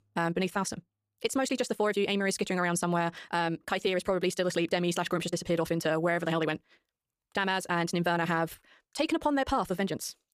um, beneath faustum it's mostly just the four of you amir is skittering around somewhere um, kithir is probably still asleep demi slash grump just disappeared off into wherever the hell they went Damaz and ninverna have taken upon their path of vengeance